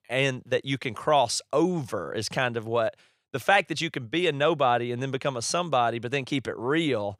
and that you can cross over is kind of what the fact that you can be a nobody and then become a somebody, but then keep it real,